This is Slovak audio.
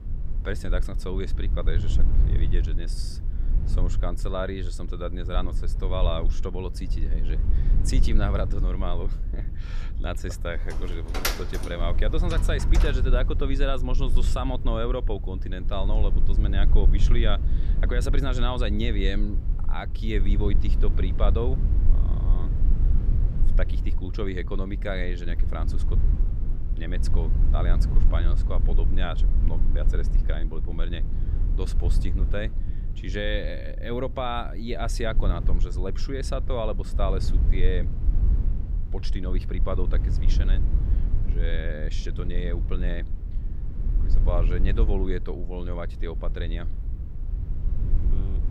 Presne tak som chcel uvieť príklad, že však je vidieť, že dnes som už v kancelárii, že som teda dnes ráno cestoval a už to bolo cítiť, hej, že cítim návrat do normálu na cestách, akože v hustote premávky. A to som sa chcel aj spýtať, že teda ako to vyzerá s možnosť so samotnou Európou kontinentálnou, lebo to sme nejako obišli a ako ja sa priznám, že naozaj neviem, aký je vývoj týchto prípadov a v takých tých kľúčových ekonomikách, hej, že nejaké francúzsko Nemecko, Taliansko, Španielsko a podobne, a však no, viaceré z tých krajín boli pomerne dosť postihnuté. Čiže Európa je asi ako na tom, že zlepšuje sa to, alebo stále sú tie počty nových prípadov také zvýšené, že ešte to nie je úplne, ako by som povedal, že nedovoluje to uvoľňovať tie opatrenia.